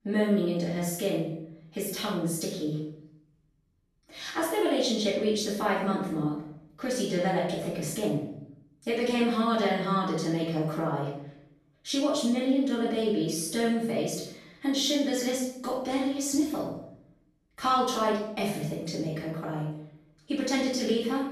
moaning into her skin, his tongue sticky. As their relationship reached the five-month mark, Chrissy developed a thicker skin. It became harder and harder to make her cry. She watched Million Dollar Baby, stone-faced, and Schindler's List got barely a sniffle. Carl tried everything to make her cry. He pretended to leave her.